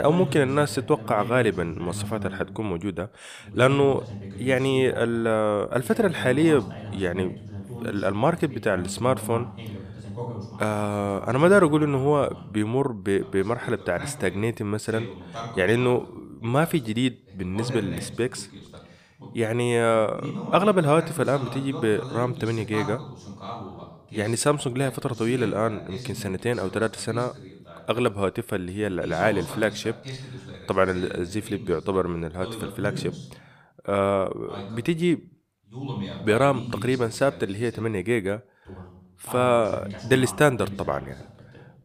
أو ممكن الناس تتوقع غالبا المواصفات اللي حتكون موجودة لأنه يعني الفترة الحالية يعني الماركت بتاع السمارت فون آه انا ما دار اقول انه هو بيمر بمرحله بتاع الاستاجنيت مثلا يعني انه ما في جديد بالنسبه للسبيكس يعني آه اغلب الهواتف الان بتيجي برام 8 جيجا يعني سامسونج لها فتره طويله الان يمكن سنتين او ثلاثة سنه اغلب هواتفها اللي هي العاليه الفلاج شيب طبعا الزيفليب يعتبر من الهاتف الفلاج شيب آه بتيجي برام تقريبا ثابته اللي هي 8 جيجا ف ده طبعا يعني